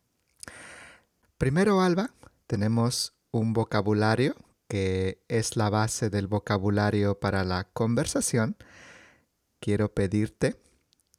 Primero, Alba, tenemos un vocabulario que es la base del vocabulario para la conversación. Quiero pedirte